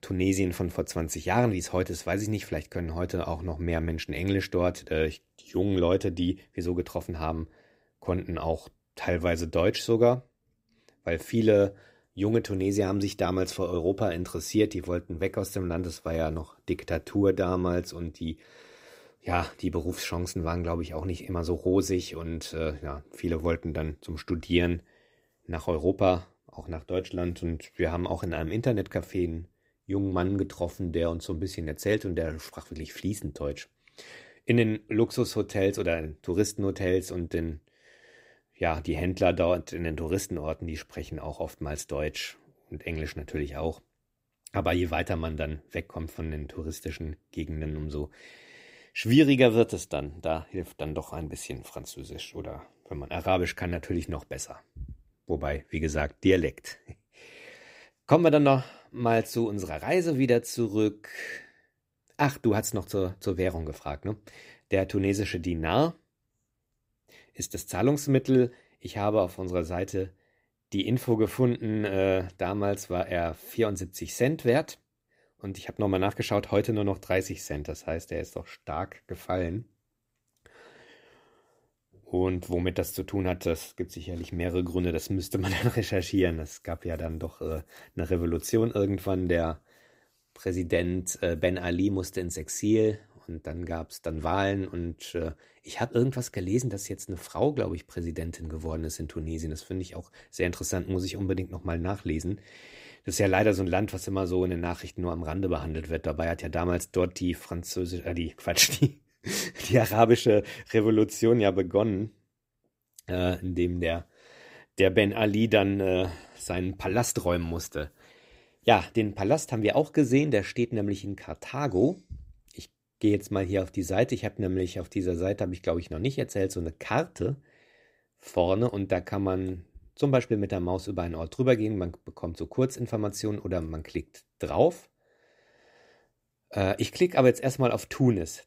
Tunesien von vor 20 Jahren. Wie es heute ist, weiß ich nicht. Vielleicht können heute auch noch mehr Menschen Englisch dort. Die jungen Leute, die wir so getroffen haben, konnten auch teilweise Deutsch sogar, weil viele junge Tunesier haben sich damals vor Europa interessiert. Die wollten weg aus dem Land. Es war ja noch Diktatur damals und die, ja, die Berufschancen waren, glaube ich, auch nicht immer so rosig und ja, viele wollten dann zum Studieren nach Europa, auch nach Deutschland. Und wir haben auch in einem Internetcafé einen jungen Mann getroffen, der uns so ein bisschen erzählt und der sprach wirklich fließend Deutsch in den Luxushotels oder in Touristenhotels und den, ja, die Händler dort in den Touristenorten, die sprechen auch oftmals Deutsch und Englisch natürlich auch. Aber je weiter man dann wegkommt von den touristischen Gegenden, umso schwieriger wird es dann. Da hilft dann doch ein bisschen Französisch oder wenn man Arabisch kann, natürlich noch besser. Wobei, wie gesagt, Dialekt. Kommen wir dann noch mal zu unserer Reise wieder zurück. Ach, du hast noch zu, zur Währung gefragt. Ne? Der tunesische Dinar ist das Zahlungsmittel. Ich habe auf unserer Seite die Info gefunden. Äh, damals war er 74 Cent wert. Und ich habe noch mal nachgeschaut. Heute nur noch 30 Cent. Das heißt, er ist doch stark gefallen. Und womit das zu tun hat, das gibt sicherlich mehrere Gründe, das müsste man dann recherchieren. Es gab ja dann doch äh, eine Revolution irgendwann. Der Präsident äh, Ben Ali musste ins Exil und dann gab es dann Wahlen. Und äh, ich habe irgendwas gelesen, dass jetzt eine Frau, glaube ich, Präsidentin geworden ist in Tunesien. Das finde ich auch sehr interessant, muss ich unbedingt nochmal nachlesen. Das ist ja leider so ein Land, was immer so in den Nachrichten nur am Rande behandelt wird. Dabei hat ja damals dort die französische. Äh die Quatsch, die. Die Arabische Revolution ja begonnen, indem der, der Ben Ali dann seinen Palast räumen musste. Ja, den Palast haben wir auch gesehen, der steht nämlich in Karthago. Ich gehe jetzt mal hier auf die Seite. Ich habe nämlich auf dieser Seite, habe ich, glaube ich, noch nicht erzählt, so eine Karte vorne und da kann man zum Beispiel mit der Maus über einen Ort drüber gehen, man bekommt so Kurzinformationen oder man klickt drauf. Ich klicke aber jetzt erstmal auf Tunis,